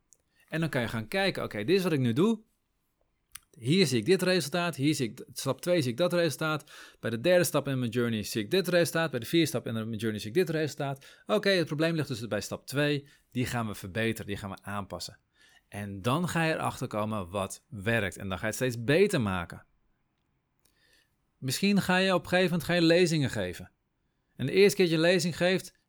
En dan kan je gaan kijken: oké, okay, dit is wat ik nu doe. Hier zie ik dit resultaat. Hier zie ik stap twee, zie ik dat resultaat. Bij de derde stap in mijn journey zie ik dit resultaat. Bij de vierde stap in mijn journey zie ik dit resultaat. Oké, okay, het probleem ligt dus bij stap twee. Die gaan we verbeteren. Die gaan we aanpassen. En dan ga je erachter komen wat werkt. En dan ga je het steeds beter maken. Misschien ga je op een gegeven moment geen lezingen geven. En de eerste keer dat je lezing geeft,